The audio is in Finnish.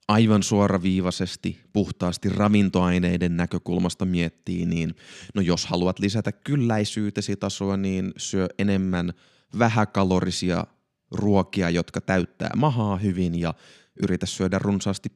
aivan suoraviivaisesti, puhtaasti ravintoaineiden näkökulmasta miettii, niin no jos haluat lisätä kylläisyytesi tasoa, niin syö enemmän vähäkalorisia ruokia, jotka täyttää mahaa hyvin ja yritä syödä runsaasti